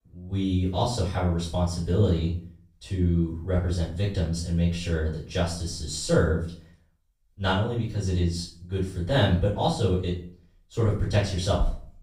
we also have a responsibility to represent victims and make sure that justice is served, not only because it is good for them, but also it. Sort of protects yourself.